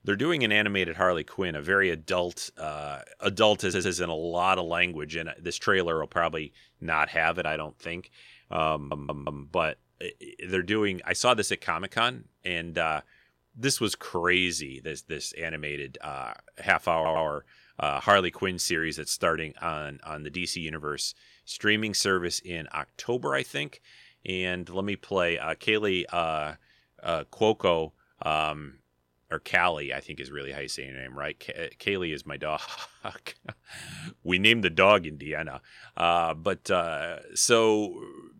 they're doing an animated Harley Quinn, a very adult uh, adult is in a lot of language, and this trailer will probably not have it. I don't think. Um, but they're doing. I saw this at Comic Con, and uh, this was crazy. This this animated uh, half hour. Uh, Harley Quinn series that's starting on, on the DC Universe streaming service in October, I think. And let me play uh, Kaylee uh, uh Cuoco, um or Callie, I think is really how you say her name, right? Kay- Kaylee is my dog. we named the dog Indiana. Uh, but uh, so